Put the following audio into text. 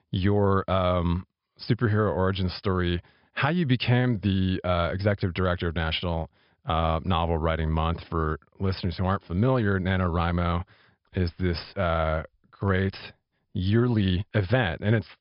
your um, superhero origin story. How you became the uh, executive director of National. Uh, novel Writing Month. For listeners who aren't familiar, NanoRimo is this uh, great yearly event, and it's